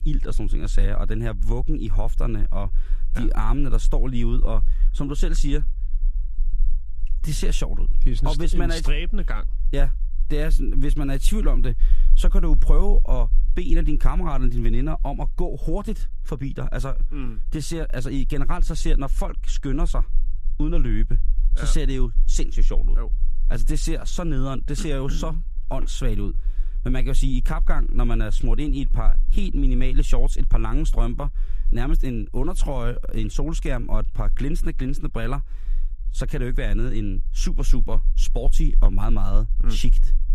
ild og sådan og sager, og den her vuggen i hofterne og de ja. armene der står lige ud og som du selv siger det ser sjovt ud. Det er sådan og st- hvis man en er en stræbende gang. Ja. Sådan, hvis man er i tvivl om det, så kan du jo prøve at bede en af dine kammerater og dine veninder om at gå hurtigt forbi dig. Altså, mm. det ser, altså i generelt så ser når folk skynder sig uden at løbe, så ja. ser det jo sindssygt sjovt ud. Jo. Altså det ser så nederen, det ser jo mm. så åndssvagt ud. Men man kan jo sige, at i kapgang, når man er smurt ind i et par helt minimale shorts, et par lange strømper, nærmest en undertrøje, en solskærm og et par glinsende, glinsende briller, så kan det jo ikke være andet end super, super sporty og meget, meget, meget mm. chigt.